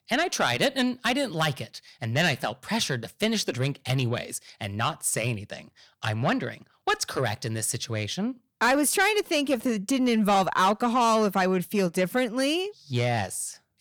and I tried it and I didn't like it. And then I felt pressured to finish the drink anyways and not say anything. I'm wondering what's correct in this situation. I was trying to think if it didn't involve alcohol, if I would feel differently. Yes.